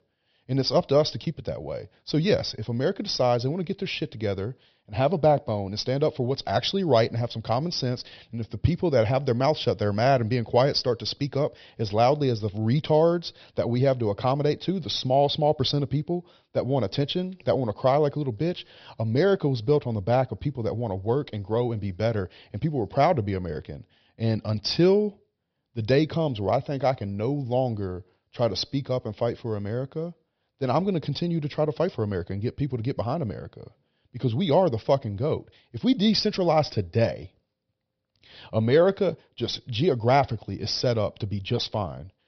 And it's up to us to keep it that way. So yes, if America decides they want to get their shit together and have a backbone and stand up for what's actually right and have some common sense. And if the people that have their mouth shut, they're mad and being quiet start to speak up as loudly as the retards that we have to accommodate to the small, small percent of people that want attention, that want to cry like a little bitch. America was built on the back of people that want to work and grow and be better. And people were proud to be American. And until the day comes where I think I can no longer try to speak up and fight for America. Then I'm going to continue to try to fight for America and get people to get behind America because we are the fucking goat. If we decentralize today, America just geographically is set up to be just fine.